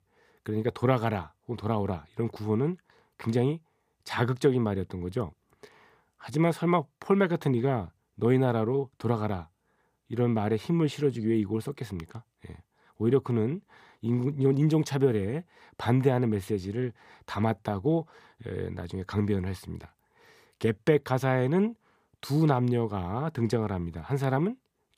그러니까 돌아가라 혹은 돌아오라 이런 구호는 굉장히 자극적인 말이었던 거죠. 하지만 설마 폴맥 같은 이가 너희 나라로 돌아가라 이런 말에 힘을 실어주기 위해 이걸 썼겠습니까 예 오히려 그는 인종차별에 반대하는 메시지를 담았다고 나중에 강변을 했습니다.겟백 가사에는 두 남녀가 등장을 합니다 한 사람은